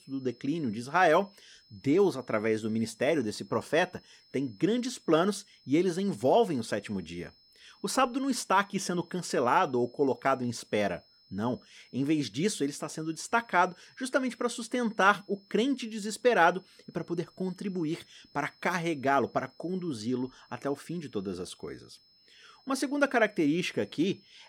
do declínio de Israel, Deus, através do ministério desse profeta, tem grandes planos e eles envolvem o sétimo dia. O sábado não está aqui sendo cancelado ou colocado em espera, não. Em vez disso, ele está sendo destacado justamente para sustentar o crente desesperado e para poder contribuir para carregá-lo, para conduzi-lo até o fim de todas as coisas. Uma segunda característica aqui